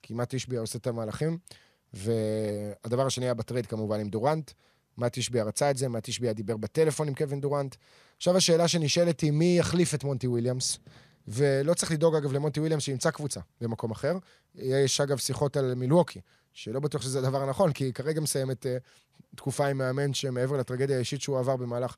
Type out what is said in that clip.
כי מתישביה עושה את המהלכים. והדבר השני היה בטרייד כמובן עם דורנט. מתישביה רצה את זה, מתישביה דיבר בטלפון עם קווין דורנט. עכשיו השאלה שנשאלת היא, מי יחלי� ולא צריך לדאוג אגב למוטי וויליאם שימצא קבוצה במקום אחר. יש אגב שיחות על מילווקי, שלא בטוח שזה הדבר הנכון, כי היא כרגע מסיימת uh, תקופה עם מאמן שמעבר לטרגדיה האישית שהוא עבר במהלך